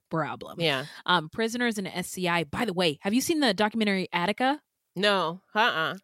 problem. Yeah. Um, prisoners in SCI. By the way, have you seen the documentary Attica? No, uh. Uh-uh.